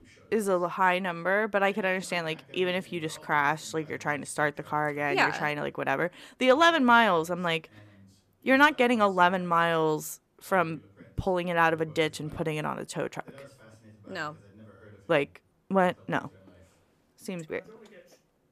is a high number but i can understand like even if you just crash like you're trying to start the car again yeah. you're trying to like whatever the 11 miles i'm like you're not getting 11 miles from pulling it out of a ditch and putting it on a tow truck no like what no seems weird